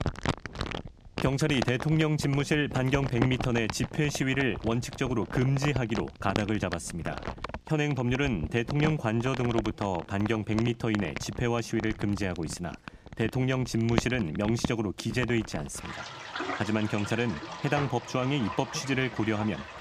경찰이 대통령 집무실 반경 100m 내 집회 시위를 원칙적으로 금지하기로 가닥을 잡았습니다. 현행 법률은 대통령 관저 등으로부터 반경 100m 이내 집회와 시위를 금지하고 있으나 대통령 집무실은 명시적으로 기재돼 있지 않습니다. 하지만 경찰은 해당 법조항의 입법 취지를 고려하면